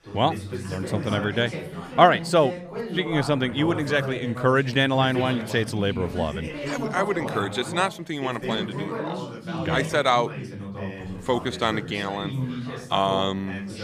Well, Learn something every day. All right. So speaking of something, you wouldn't exactly encourage dandelion wine. You'd say it's a labor of love, and I would, I would encourage. It's not something you want to plan to do in bulk. Gotcha. I set out focused on a gallon. Um,